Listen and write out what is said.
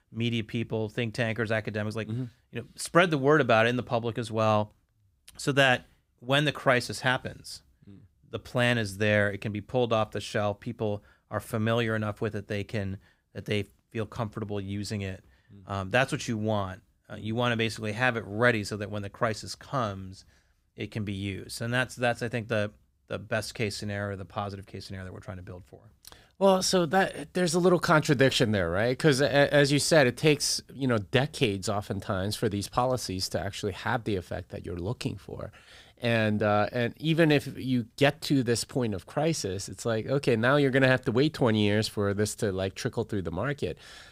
media people think tankers academics like mm-hmm. you know spread the word about it in the public as well so that when the crisis happens mm-hmm. the plan is there it can be pulled off the shelf people are familiar enough with it they can that they feel comfortable using it mm-hmm. um, that's what you want uh, you want to basically have it ready so that when the crisis comes, it can be used, and that's that's I think the the best case scenario, the positive case scenario that we're trying to build for. Well, so that there's a little contradiction there, right? Because a- as you said, it takes you know decades, oftentimes, for these policies to actually have the effect that you're looking for, and uh, and even if you get to this point of crisis, it's like okay, now you're going to have to wait 20 years for this to like trickle through the market.